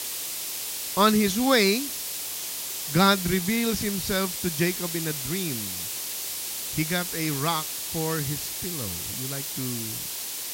on his way god reveals himself to jacob in a dream he got a rock for his pillow you like to